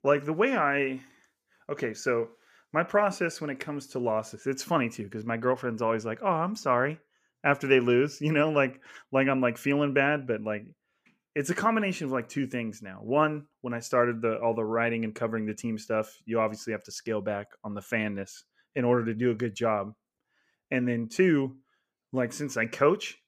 like the way i okay so my process when it comes to losses it's funny too because my girlfriend's always like oh i'm sorry after they lose you know like like i'm like feeling bad but like it's a combination of like two things now one when i started the all the writing and covering the team stuff you obviously have to scale back on the fanness in order to do a good job and then two like since i coach